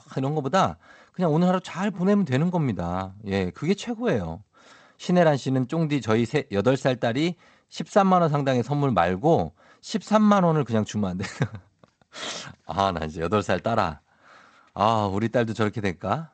이런 것보다 그냥 오늘 하루 잘 보내면 되는 겁니다. 예, 그게 최고예요. 신혜란 씨는 쫑디 저희 여덟 살 딸이 13만원 상당의 선물 말고, 13만원을 그냥 주면 안 돼. 아, 나 이제 8살 딸아. 아, 우리 딸도 저렇게 될까?